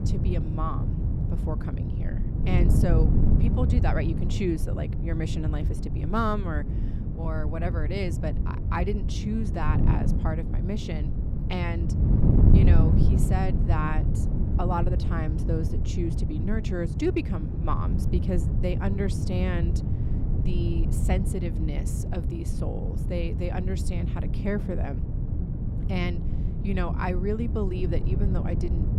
to be a mom before coming here. And so people do that, right? You can choose that like your mission in life is to be a mom or, or whatever it is, but I, I didn't choose that as part of my mission. And, you know, he said that a lot of the times those that choose to be nurturers do become moms because they understand the sensitiveness of these souls. They they understand how to care for them. And, you know, I really believe that even though I didn't